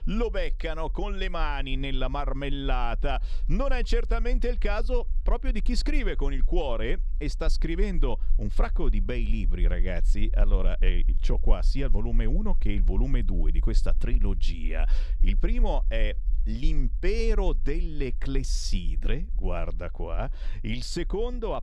lo beccano con le mani nella marmellata. Non è certamente il caso proprio di chi scrive con il cuore e sta scrivendo un fracco di bei libri, ragazzi. Allora, eh, ciò qua sia il volume 1 che il volume 2 di questa trilogia. Il primo è L'impero delle clessidre, guarda qua, il secondo